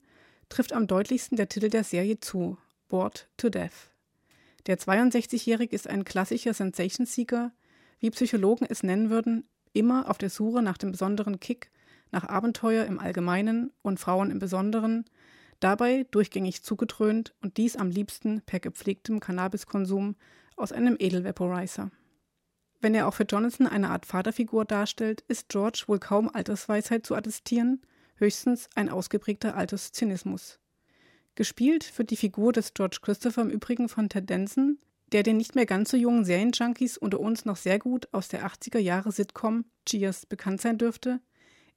trifft am deutlichsten der Titel der Serie zu, Bored to Death. Der 62-Jährige ist ein klassischer sensation wie Psychologen es nennen würden, immer auf der Suche nach dem besonderen Kick, nach Abenteuer im Allgemeinen und Frauen im Besonderen, dabei durchgängig zugedröhnt und dies am liebsten per gepflegtem Cannabiskonsum aus einem Edelvaporizer. Wenn er auch für Jonathan eine Art Vaterfigur darstellt, ist George wohl kaum Altersweisheit zu attestieren, höchstens ein ausgeprägter Alterszynismus. Gespielt wird die Figur des George Christopher im Übrigen von Tendenzen, der den nicht mehr ganz so jungen Serien-Junkies unter uns noch sehr gut aus der 80er Jahre Sitcom Cheers bekannt sein dürfte,